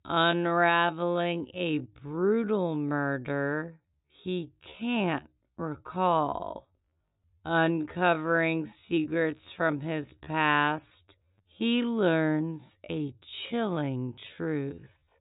unraveling a brutal murder he can't recall. Uncovering secrets from his past, he learns a chilling truth.